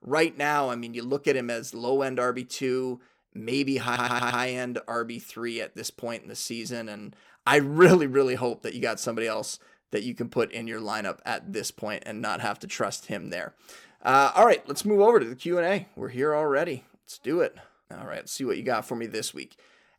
right now, I mean, you look at him as low-end RB2, maybe high-end RB3 at this point in the season and I really, really hope that you got somebody else that you can put in your lineup at this point and not have to trust him there. Uh, all right, let's move over to the Q and A. We're here already. Let's do it. All right, let's see what you got for me this week.